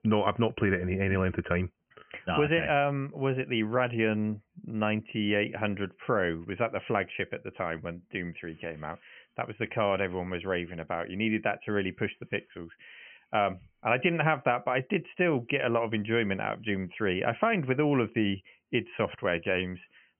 no I've not played it any, any length of time. No, was okay. it um was it the Radeon ninety eight hundred Pro? Was that the flagship at the time when Doom three came out? That was the card everyone was raving about. You needed that to really push the pixels, um, and I didn't have that, but I did still get a lot of enjoyment out of Doom three. I find with all of the id software games,